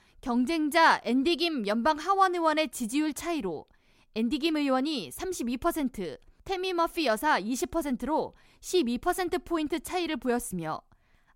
경쟁자 앤디 김 연방 하원의원의 지지율 차이로 앤디 김 의원이 32% 테미 머피 여사 20%로 12% 포인트 차이를 보였으며